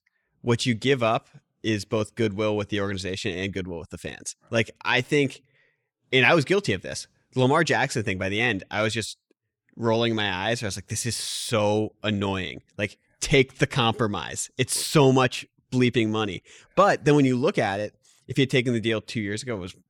what you give up is both goodwill with the organization and goodwill with the fans. Like I think, and I was guilty of this. The Lamar Jackson thing. By the end, I was just rolling my eyes, I was like, this is so annoying. Like, take the compromise. It's so much bleeping money. But then when you look at it, if you had taken the deal two years ago, it was